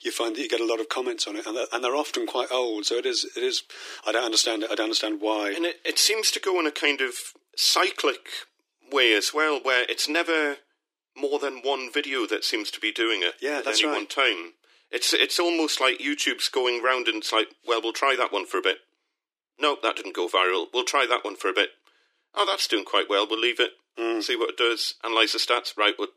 you find that you get a lot of comments on it, and they're, and they're often quite old. So it is, it is. I don't understand it. I do understand why. And it, it seems to go in a kind of cyclic way as well, where it's never more than one video that seems to be doing it yeah, at that's any right. one time. It's it's almost like YouTube's going round, and it's like, well, we'll try that one for a bit. No, nope, that didn't go viral. We'll try that one for a bit. Oh, that's doing quite well. We'll leave it. Mm. See what it does. Analyse the stats. Right, we'll